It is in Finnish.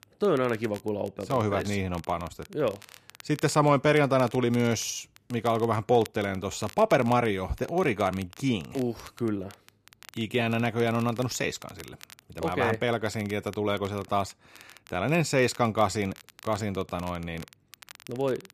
toi on aina kiva kuulla Se on hyvä, peissä. niihin on panostettu. Joo. Sitten samoin perjantaina tuli myös mikä alkoi vähän poltteleen tuossa. Paper Mario, The Origami King. Uh, kyllä. IGN näköjään on antanut seiskan sille. Mitä okay. mä vähän pelkäsinkin, että tuleeko sieltä taas tällainen seiskan kasin, kasin tota noin, niin, no voi,